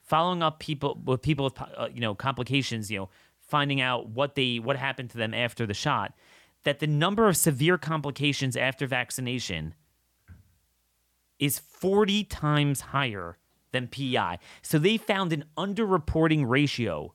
following up people with people with uh, you know complications, you know, finding out what, they, what happened to them after the shot, that the number of severe complications after vaccination. Is forty times higher than PI. So they found an underreporting ratio